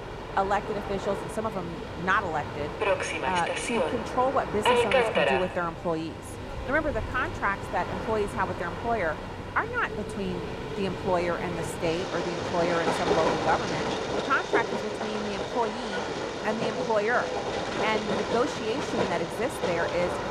elected officials and some of them not elected? Uh, to control what business owners can do with their employees. Remember, the contracts that employees have with their employer are not between the employer and the state or the employer and some local government. The contract is between the employee and the employer. And the negotiation that exists there is